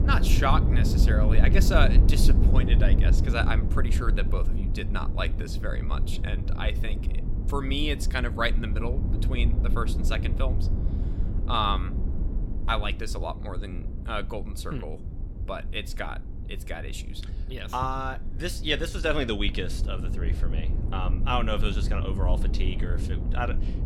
not shocked necessarily. I guess uh, disappointed. I guess because I'm pretty sure that both of you did not like this very much. And I think for me, it's kind of right in the middle between the first and second films. Um, I like this a lot more than uh, Golden Circle, hmm. but it's got it's got issues. Yes. Uh this yeah, this was definitely the weakest of the three for me. Um, I don't know if it was just kind of overall fatigue or if it. I